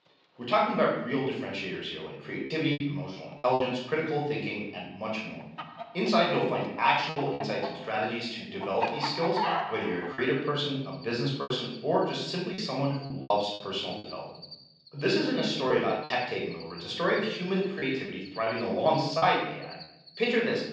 We're talking about real differentiators here like creativity, emotional intelligence, critical thinking, and much more. Inside, you'll find actionable insights and strategies to develop these skills, whether you're a creative person, a business person, or just simply someone who loves personal development. This isn't a story about tech taking over. It's a story of human creativity thriving alongside AI. Picture this